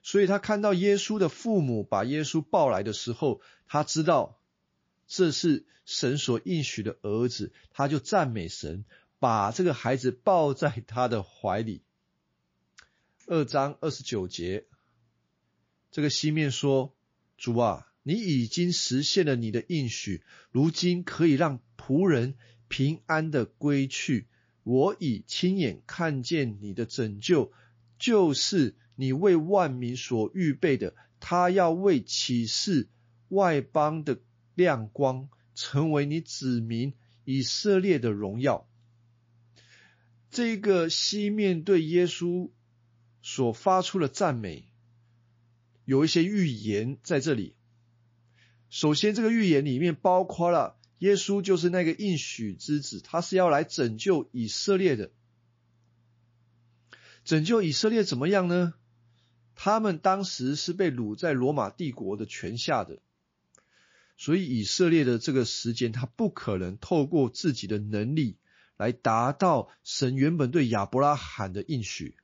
所以他看到耶稣的父母把耶稣抱来的时候，他知道这是神所应许的儿子，他就赞美神，把这个孩子抱在他的怀里。二章二十九节，这个西面说：“主啊，你已经实现了你的应许，如今可以让仆人平安的归去。我已亲眼看见你的拯救，就是你为万民所预备的。他要为启示外邦的亮光，成为你子民以色列的荣耀。”这个西面对耶稣。所发出的赞美，有一些预言在这里。首先，这个预言里面包括了耶稣就是那个应许之子，他是要来拯救以色列的。拯救以色列怎么样呢？他们当时是被掳在罗马帝国的权下的，所以以色列的这个时间，他不可能透过自己的能力来达到神原本对亚伯拉罕的应许。